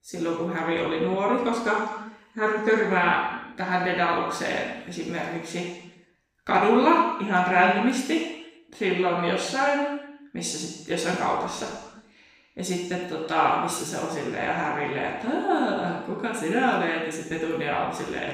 silloin, kun Harry oli nuori, koska Harry törmää tähän dedalukseen esimerkiksi kadulla ihan randomisti silloin jossain, missä sit, jossain kaupassa. Ja sitten tota, missä se on silleen, ja Harrylle, että kuka sinä olet? Ja sitten Petunia on silleen,